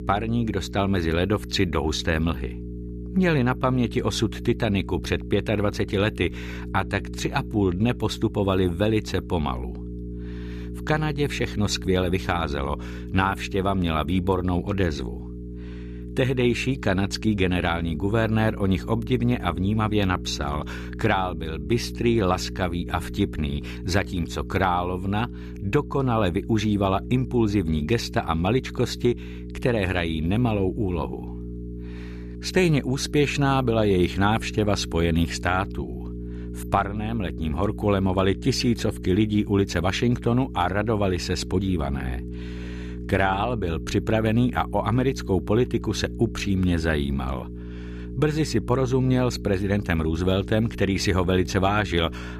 parník dostal mezi ledovci do husté mlhy. Měli na paměti osud Titaniku před 25 lety a tak tři a půl dne postupovali velice pomalu. V Kanadě všechno skvěle vycházelo, návštěva měla výbornou odezvu. Tehdejší kanadský generální guvernér o nich obdivně a vnímavě napsal, král byl bystrý, laskavý a vtipný, zatímco královna dokonale využívala impulzivní gesta a maličkosti, které hrají nemalou úlohu. Stejně úspěšná byla jejich návštěva Spojených států. V parném letním horku lemovali tisícovky lidí ulice Washingtonu a radovali se spodívané. Král byl připravený a o americkou politiku se upřímně zajímal. Brzy si porozuměl s prezidentem Rooseveltem, který si ho velice vážil